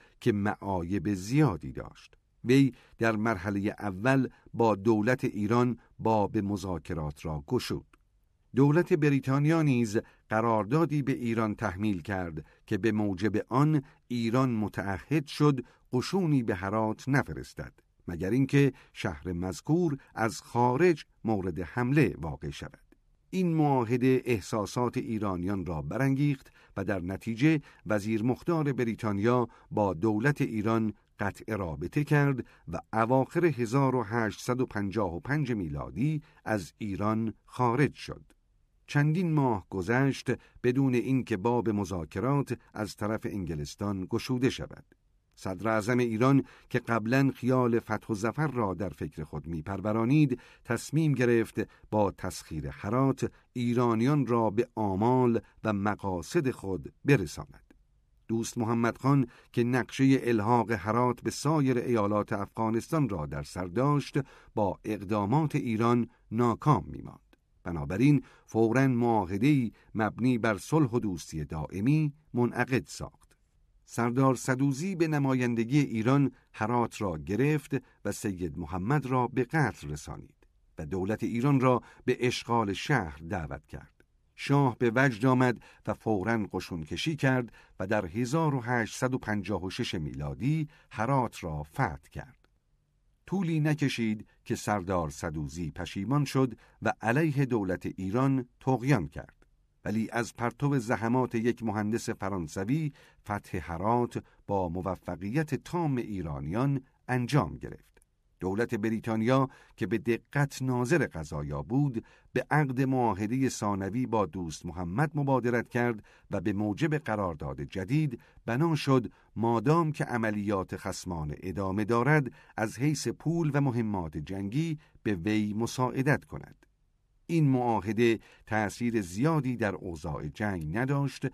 که معایب زیادی داشت. وی در مرحله اول با دولت ایران با به مذاکرات را گشود. دولت بریتانیا نیز قراردادی به ایران تحمیل کرد که به موجب آن ایران متعهد شد قشونی به هرات نفرستد مگر اینکه شهر مذکور از خارج مورد حمله واقع شود این معاهده احساسات ایرانیان را برانگیخت و در نتیجه وزیر مختار بریتانیا با دولت ایران قطع رابطه کرد و اواخر 1855 میلادی از ایران خارج شد چندین ماه گذشت بدون اینکه باب مذاکرات از طرف انگلستان گشوده شود. صدر ایران که قبلا خیال فتح و زفر را در فکر خود می تصمیم گرفت با تسخیر حرات ایرانیان را به آمال و مقاصد خود برساند. دوست محمد خان که نقشه الحاق حرات به سایر ایالات افغانستان را در سر داشت با اقدامات ایران ناکام می ماند. بنابراین فورا معاهدهای مبنی بر صلح و دوستی دائمی منعقد ساخت سردار صدوزی به نمایندگی ایران حرات را گرفت و سید محمد را به قتل رسانید و دولت ایران را به اشغال شهر دعوت کرد. شاه به وجد آمد و فوراً قشون کشی کرد و در 1856 میلادی حرات را فتح کرد. طولی نکشید که سردار صدوزی پشیمان شد و علیه دولت ایران تقیان کرد. ولی از پرتو زحمات یک مهندس فرانسوی فتح هرات با موفقیت تام ایرانیان انجام گرفت. دولت بریتانیا که به دقت ناظر قضایا بود به عقد معاهده سانوی با دوست محمد مبادرت کرد و به موجب قرارداد جدید بنا شد مادام که عملیات خسمان ادامه دارد از حیث پول و مهمات جنگی به وی مساعدت کند. این معاهده تأثیر زیادی در اوضاع جنگ نداشت